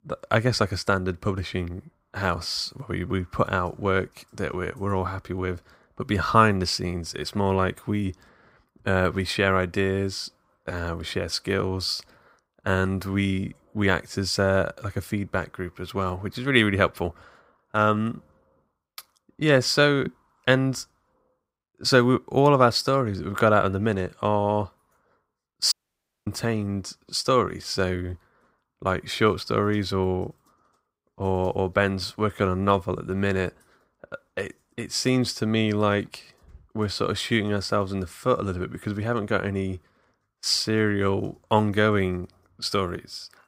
I guess, like a standard publishing house where we put out work that we're we're all happy with. But behind the scenes, it's more like we uh, we share ideas, uh, we share skills, and we we act as uh, like a feedback group as well, which is really really helpful. Um, yeah. So and so, we, all of our stories that we've got out in the minute are self-contained stories. So, like short stories, or, or or Ben's work on a novel at the minute. It it seems to me like we're sort of shooting ourselves in the foot a little bit because we haven't got any serial, ongoing stories.